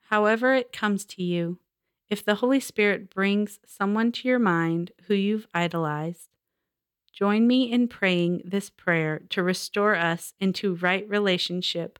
However, it comes to you, if the Holy Spirit brings someone to your mind who you've idolized, Join me in praying this prayer to restore us into right relationship